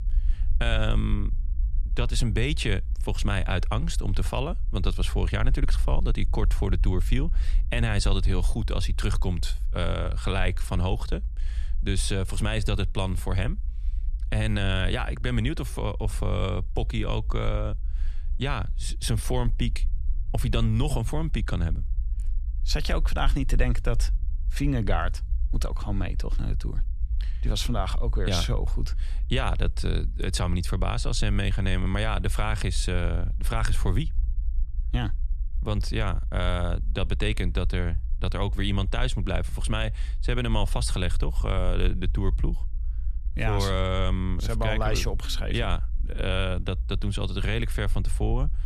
Ehm. Um, dat is een beetje volgens mij uit angst om te vallen. Want dat was vorig jaar natuurlijk het geval. Dat hij kort voor de Tour viel. En hij is altijd heel goed als hij terugkomt uh, gelijk van hoogte. Dus uh, volgens mij is dat het plan voor hem. En uh, ja, ik ben benieuwd of, of uh, Pocky ook uh, ja, z- zijn vormpiek... of hij dan nog een vormpiek kan hebben. Zat je ook vandaag niet te denken dat Vingergaard moet ook gewoon mee toch naar de Tour? Die was vandaag ook weer ja. zo goed. Ja, dat, uh, het zou me niet verbazen als ze hem mee gaan nemen. Maar ja, de vraag, is, uh, de vraag is voor wie? Ja. Want ja, uh, dat betekent dat er, dat er ook weer iemand thuis moet blijven. Volgens mij, ze hebben hem al vastgelegd, toch? Uh, de, de tourploeg. Ja, voor, ze, um, ze hebben kijken. al een lijstje opgeschreven. Ja, uh, dat, dat doen ze altijd redelijk ver van tevoren.